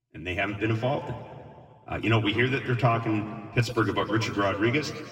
And they haven't been involved in. Uh, you know, we hear that they're talking, to Pittsburgh, about Richard Rodriguez.